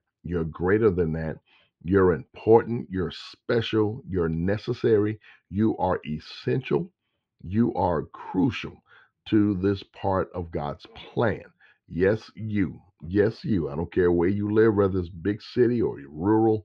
you're greater than that you're important you're special you're necessary you are essential you are crucial to this part of god's plan yes you yes you i don't care where you live whether it's big city or rural